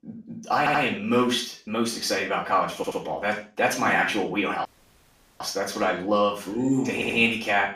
i am most most excited about college football that that's my yeah. actual wheelhouse that's what i love Ooh. to handicap